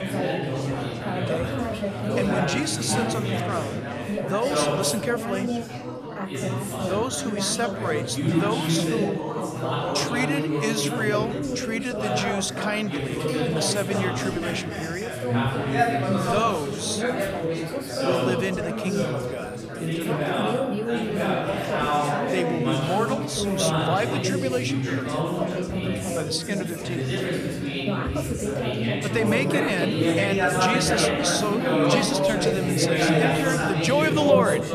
Okay? And when Jesus sits on the throne, those, listen carefully, those who he separates, those who treated Israel, treated the Jews kindly in the seven year tribulation period, those Will live into the kingdom of God, into the millennium. They will be mortals who survived the tribulation period by the skin of their teeth, mind you. But they make it in, and Jesus, so, uh, Jesus turns to them and says, Enter the joy of the Lord